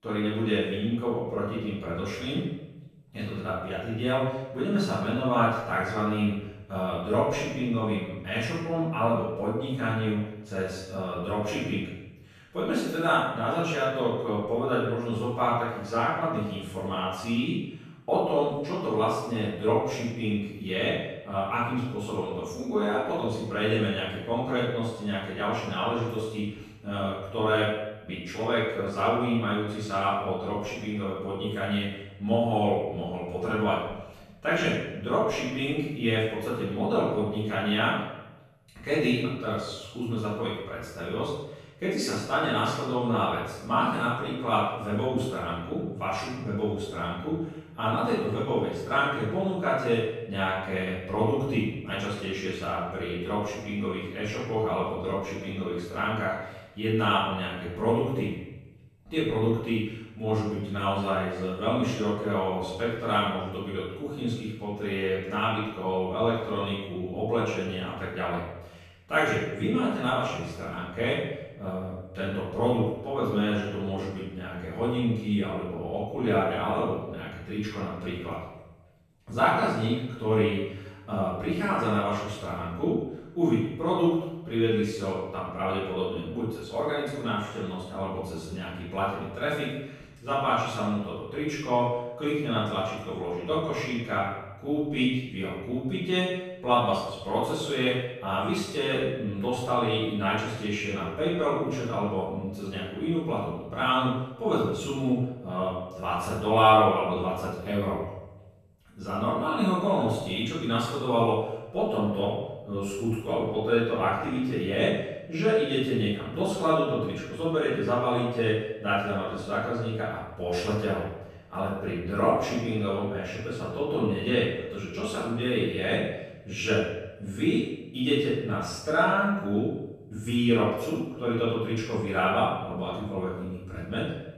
nebude výnimkou oproti tým predošlým, je to teda piatý diel, budeme sa venovať tzv. dropshippingovým e-shopom alebo podnikaniu cez dropshipping. Poďme si teda na začiatok povedať možno zo pár takých základných informácií o tom, čo to vlastne dropshipping je, akým spôsobom to funguje a potom si prejdeme nejaké konkrétnosti, nejaké ďalšie náležitosti, ktoré by človek zaujímajúci sa o dropshippingové podnikanie mohol, mohol potrebovať. Takže dropshipping je v podstate model podnikania kedy, a teraz skúsme zapojiť predstavivosť, kedy sa stane nasledovná vec. Máte napríklad webovú stránku, vašu webovú stránku, a na tejto webovej stránke ponúkate nejaké produkty. Najčastejšie sa pri dropshippingových e-shopoch alebo dropshippingových stránkach jedná o nejaké produkty. Tie produkty môžu byť naozaj z veľmi širokého spektra, môžu to byť od kuchynských potrieb, nábytkov, elektroniku, oblečenie a tak ďalej. Takže vy máte na vašej stránke e, tento produkt, povedzme, že to môžu byť nejaké hodinky alebo okuliare alebo nejaké tričko napríklad. Zákazník, ktorý e, prichádza na vašu stránku, uvidí produkt, priviedli ste ho tam pravdepodobne buď cez organickú návštevnosť alebo cez nejaký platený trafik, zapáči sa mu toto tričko, klikne na tlačítko vložiť do košíka, kúpiť, vy ho kúpite platba sa sprocesuje a vy ste dostali najčastejšie na PayPal účet alebo cez nejakú inú platobnú bránu, povedzme sumu 20 dolárov alebo 20 eur. Za normálnych okolností, čo by nasledovalo po tomto skutku alebo po tejto aktivite je, že idete niekam do skladu, to tričko zoberiete, zabalíte, dáte tam adresu zákazníka a pošlete ho. Ale pri dropshippingovom e-shope sa toto nedeje, pretože čo sa udeje je, že vy idete na stránku výrobcu, ktorý toto tričko vyrába, alebo akýkoľvek iný predmet,